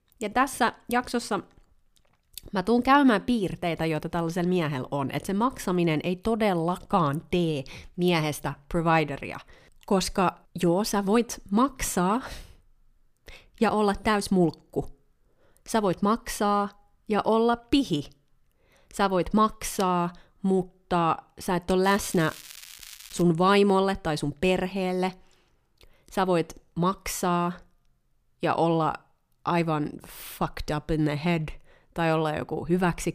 Ja tässä jaksossa mä tuun käymään piirteitä, joita tällaisen miehellä on. Että se maksaminen ei todellakaan tee miehestä provideria. Koska joo, sä voit maksaa ja olla täysmulkku. Sä voit maksaa ja olla pihi. Sä voit maksaa, mutta sä et ole läsnä sun vaimolle tai sun perheelle. Sä voit maksaa ja olla. Aivan fucked up in the head. Tai olla joku